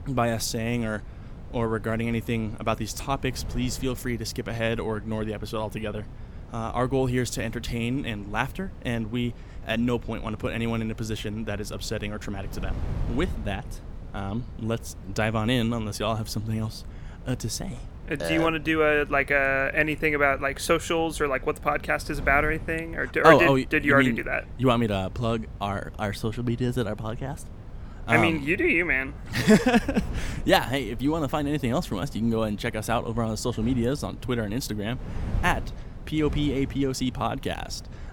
by us saying or, or regarding anything about these topics, please feel free to skip ahead or ignore the episode altogether. Uh, our goal here is to entertain and laughter, and we at no point want to put anyone in a position that is upsetting or traumatic to them. With that, um, let's dive on in, unless you all have something else uh, to say. Uh, uh, do you want to do a, like uh, anything about like socials or like what the podcast is about or anything? Or, do, or oh, did, oh, you, did you, you already mean, do that? You want me to plug our our social medias at our podcast? I um, mean, you do, you man. yeah. Hey, if you want to find anything else from us, you can go ahead and check us out over on the social medias on Twitter and Instagram at Popapoc podcast.